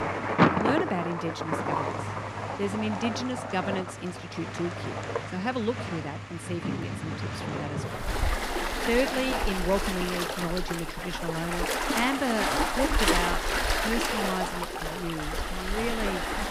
Learn about Indigenous governance. There's an Indigenous Governance Institute toolkit, so have a look through that and see if you can get some tips from that as well. Thirdly, in welcoming and acknowledging the traditional owners, Amber talked about personalising it for you and really